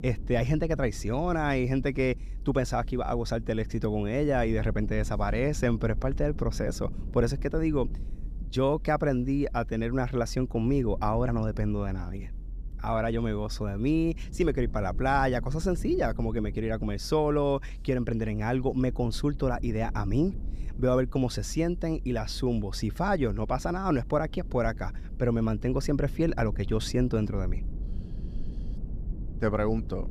Este, hay gente que traiciona, hay gente que tú pensabas que ibas a gozarte el éxito con ella y de repente desaparecen, pero es parte del proceso. Por eso es que te digo. Yo que aprendí a tener una relación conmigo, ahora no dependo de nadie. Ahora yo me gozo de mí. Si me quiero ir para la playa, cosas sencillas como que me quiero ir a comer solo, quiero emprender en algo, me consulto la idea a mí, veo a ver cómo se sienten y la zumbo. Si fallo, no pasa nada, no es por aquí, es por acá. Pero me mantengo siempre fiel a lo que yo siento dentro de mí. Te pregunto,